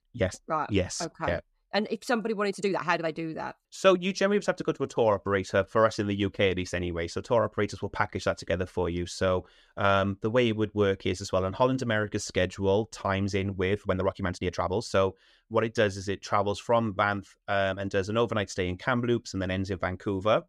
Yes. Right. Yes. Okay. Yeah. And if somebody wanted to do that, how do they do that? So, you generally have to go to a tour operator for us in the UK, at least, anyway. So, tour operators will package that together for you. So, um, the way it would work is as well on Holland America's schedule times in with when the Rocky Mountaineer travels. So, what it does is it travels from Banff um, and does an overnight stay in Kamloops and then ends in Vancouver.